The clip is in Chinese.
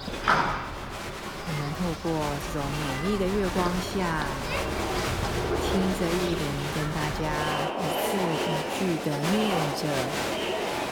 我们透过这种美丽的月光下，听着意林跟大家一字一句的念着